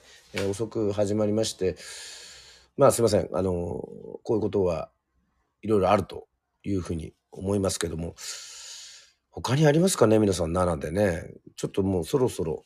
、えー、遅く始まりましてまあすいませんあのー、こういうことはいろいろあるというふうに思いますけども他にありますかね皆さんならんでねちょっともうそろそろ